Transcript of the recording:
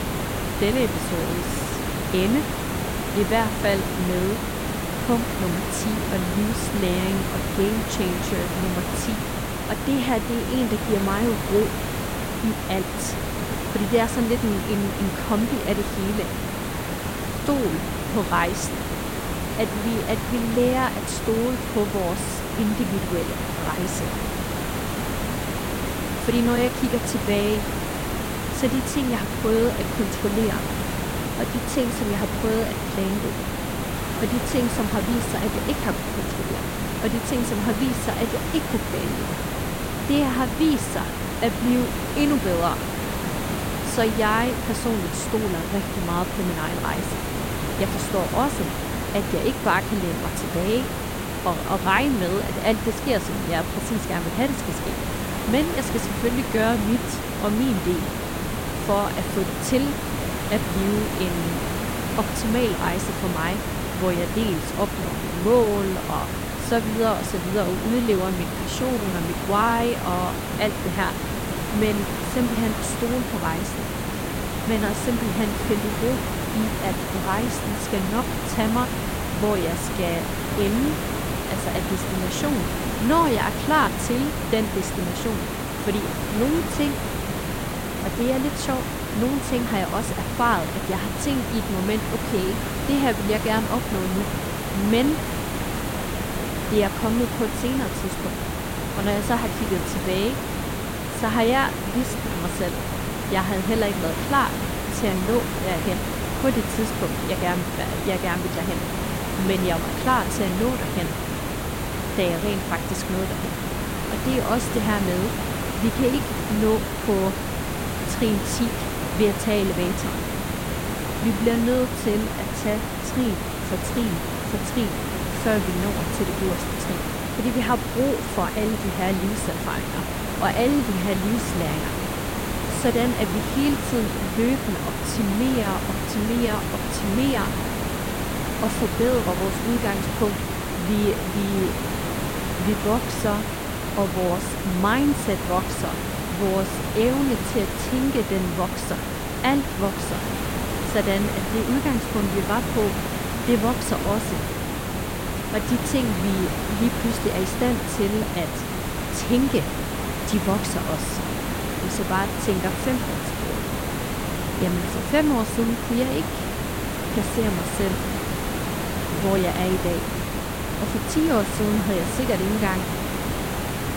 denne episodes ende. I hvert fald med punkt nummer 10 og livslæring og game changer nummer 10. Og det her, det er en, der giver mig ro i alt. Fordi det er sådan lidt en, en, en kombi af det hele stol på rejsen. At vi, at vi lærer at stole på vores individuelle rejse. Fordi når jeg kigger tilbage, så de ting, jeg har prøvet at kontrollere, og de ting, som jeg har prøvet at planlægge, og de ting, som har vist sig, at jeg ikke har kunnet kontrollere, og de ting, som har vist sig, at jeg ikke kunne planlægge, det har vist sig at blive endnu bedre så jeg personligt stoler rigtig meget på min egen rejse. Jeg forstår også, at jeg ikke bare kan læne mig tilbage og, og regne med, at alt det sker, som jeg præcis gerne vil have, det skal ske. Men jeg skal selvfølgelig gøre mit og min del for at få det til at blive en optimal rejse for mig, hvor jeg dels opnår mit mål og så videre og så videre og udlever min passion og mit why og alt det her. Men simpelthen at stole på rejsen. Men at simpelthen finde ro i, at rejsen skal nok tage mig, hvor jeg skal ende, altså af destination, når jeg er klar til den destination. Fordi nogle ting. Og det er lidt sjovt. Nogle ting har jeg også erfaret, at jeg har tænkt i et moment, okay, det her vil jeg gerne opnå nu. Men det er kommet på et senere tidspunkt. Og når jeg så har kigget tilbage. Så har jeg vidst med mig selv, at jeg havde heller ikke været klar til at nå derhen på det tidspunkt, jeg gerne ville vil derhen. Men jeg var klar til at nå derhen, da jeg rent faktisk nåede derhen. Og det er også det her med, vi kan ikke nå på trin 10 ved at tage elevatoren. Vi bliver nødt til at tage trin for trin for trin, før vi når til det øverste trin fordi vi har brug for alle de her livserfaringer og alle de her livslæringer sådan at vi hele tiden løbende optimerer optimerer optimerer og forbedrer vores udgangspunkt vi vi vi vokser og vores mindset vokser vores evne til at tænke den vokser alt vokser sådan at det udgangspunkt vi var på det vokser også og de ting, vi lige pludselig er i stand til at tænke, de vokser også, hvis jeg bare tænker fem år tilbage. Jamen for fem år siden kunne jeg ikke placere mig selv, hvor jeg er i dag. Og for 10 år siden havde jeg sikkert ikke engang